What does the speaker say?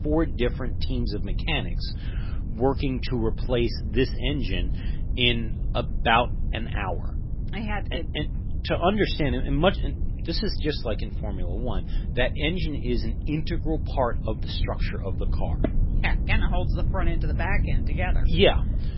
different teams of mechanics working to replace this engine in about an hour. I had I, and, and to understand and much and this is just like in Formula One, that engine is an integral part of the structure of the car. Yeah, kind of holds the front end to the back end together. Yeah.